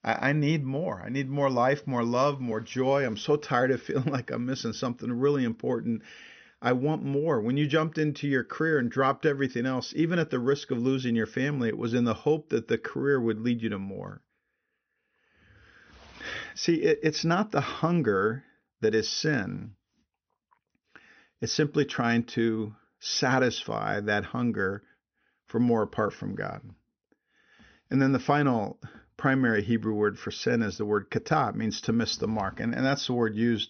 I, I need more. I need more life, more love, more joy. I'm so tired of feeling like I'm missing something really important. I want more. When you jumped into your career and dropped everything else, even at the risk of losing your family, it was in the hope that the career would lead you to more. See, it, it's not the hunger that is sin, it's simply trying to satisfy that hunger for more apart from God. And then the final primary Hebrew word for sin is the word kata, means to miss the mark. And, and that's the word